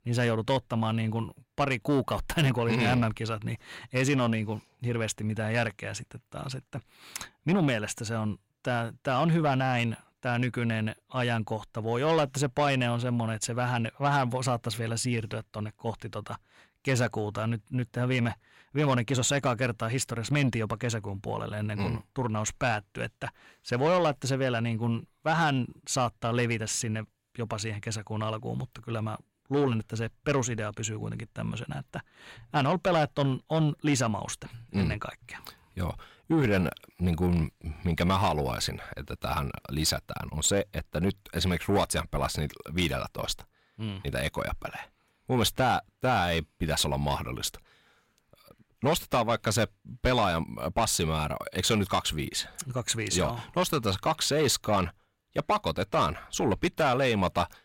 niin sä joudut ottamaan niin kuin pari kuukautta ennen niin kuin oli mm mm-hmm. ne MM-kisat, niin ei siinä ole niin kuin hirveästi mitään järkeä sitten taas. Että minun mielestä se on, tämä on hyvä näin, Tämä nykyinen ajankohta voi olla, että se paine on sellainen, että se vähän, vähän saattaisi vielä siirtyä tuonne kohti tuota kesäkuuta. Nyt, nyt tähän viime, viime vuoden kisossa ekaa kertaa historiassa mentiin jopa kesäkuun puolelle ennen kuin mm. turnaus päättyi, että se voi olla, että se vielä niin kuin vähän saattaa levitä sinne jopa siihen kesäkuun alkuun, mutta kyllä mä luulen, että se perusidea pysyy kuitenkin tämmöisenä, että nhl että on, on lisämauste mm. ennen kaikkea. Joo. Yhden, niin kuin, minkä mä haluaisin, että tähän lisätään, on se, että nyt esimerkiksi Ruotsia pelasi niitä 15, mm. niitä ekoja pelejä. Mun mielestä tämä ei pitäisi olla mahdollista. Nostetaan vaikka se pelaajan passimäärä, eikö se ole nyt 2,5? 2,5. Joo. Joo. Nostetaan se kaksi seiskaan ja pakotetaan. Sulla pitää leimata